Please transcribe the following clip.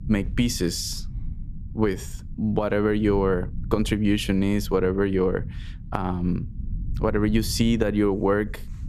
make pieces with whatever your contribution is whatever your um whatever you see that your work